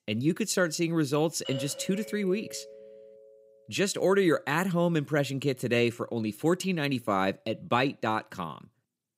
and you could start seeing results in just two to three weeks. Just order your at home impression kit today for only $14.95 at bite.com.